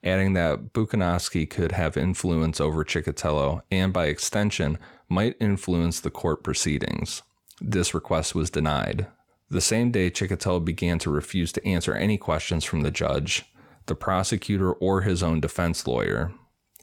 adding that Bukhanovsky could have influence over Chikatello and by extension might influence the court proceedings. This request was denied. The same day Chikatello began to refuse to answer any questions from the judge the prosecutor or his own defense lawyer